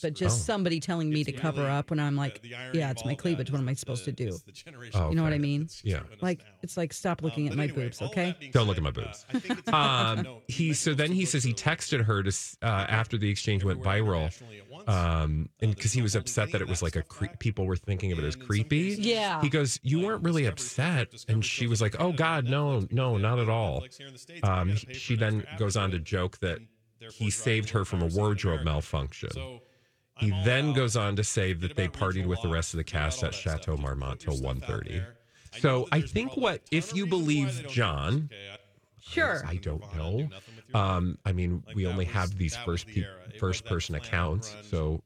but just oh. somebody telling me to cover up when I'm like, Yeah, it's my cleavage. What am I supposed to do? Oh, okay. You know what I mean? Yeah. Like, it's like, stop looking at my boobs, okay? Don't look at my boobs. um He, so then he says he texted her to, uh, after the exchange went viral, um, and because he was upset that it was like a creep, people were thinking of it as creepy. Yeah. He goes, You weren't really upset. And she was like, Oh, God, no, no, not at all. Um he, She then goes on to joke that he saved her from a wardrobe malfunction. He then goes on to say that they partied with the rest of the cast at Chateau Marmont till one thirty. So I think what if you believe John? Sure, I, I don't know. Um, I mean, we only have these first pe- first person accounts, so